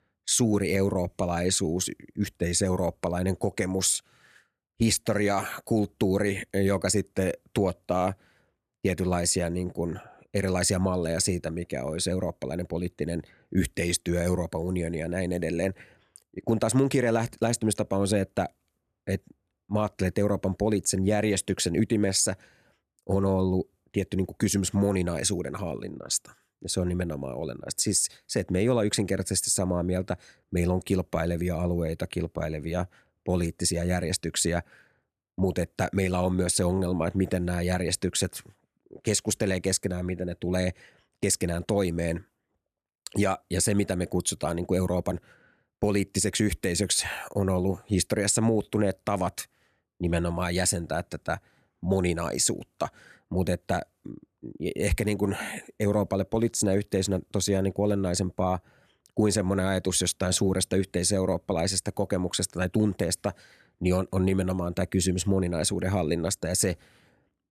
suuri eurooppalaisuus, yhteiseurooppalainen kokemus, historia, kulttuuri, joka sitten tuottaa tietynlaisia niin kuin erilaisia malleja siitä, mikä olisi eurooppalainen poliittinen yhteistyö, Euroopan unioni ja näin edelleen. Kun taas mun kirjan lähestymistapa on se, että, että mä ajattelen, että Euroopan poliittisen järjestyksen ytimessä on ollut tietty niin kysymys moninaisuuden hallinnasta. Ja se on nimenomaan olennaista. Siis se, että me ei olla yksinkertaisesti samaa mieltä, meillä on kilpailevia alueita, kilpailevia poliittisia järjestyksiä, mutta että meillä on myös se ongelma, että miten nämä järjestykset keskustelee keskenään, miten ne tulee keskenään toimeen. Ja, ja, se, mitä me kutsutaan niin kuin Euroopan poliittiseksi yhteisöksi on ollut historiassa muuttuneet tavat nimenomaan jäsentää tätä moninaisuutta. Mutta ehkä niinku Euroopalle poliittisena yhteisönä tosiaan niinku olennaisempaa kuin semmoinen ajatus jostain suuresta yhteiseurooppalaisesta eurooppalaisesta kokemuksesta tai tunteesta, niin on, on nimenomaan tämä kysymys moninaisuuden hallinnasta. Ja se,